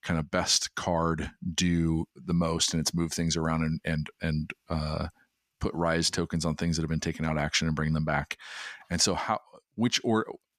kind of best card do the most? And it's move things around and and, and uh, put rise tokens on things that have been taken out of action and bring them back. And so how which or